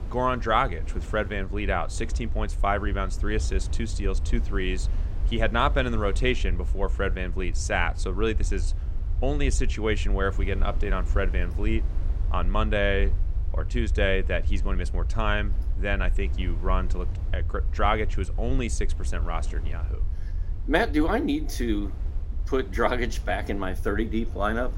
Goron Dragic with Fred Van Vliet out 16 points, five rebounds, three assists, two steals, two threes. He had not been in the rotation before Fred Van Vliet sat. So, really, this is only a situation where if we get an update on Fred Van Vliet on Monday or Tuesday, that he's going to miss more time. Then I think you run to look at Dragic, who is only 6% rostered in Yahoo. Matt, do I need to put Dragic back in my 30 deep lineup?